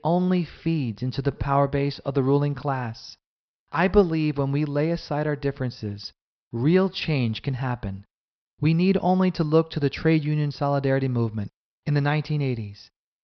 only feeds into the power base of the ruling class. I believe when we lay aside our differences, real change can happen. We need only to look to the trade union solidarity movement in the 1980s